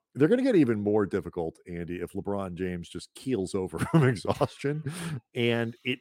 They're going to get even more difficult, Andy, if LeBron James just keels over from exhaustion. And it